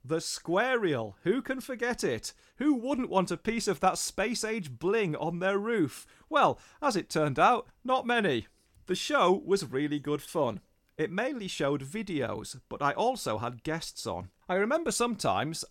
the Square. Who can forget it? Who wouldn't want a piece of that Space Age bling on their roof? Well, as it turned out, not many. The show was really good fun. It mainly showed videos, but I also had guests on. I remember sometimes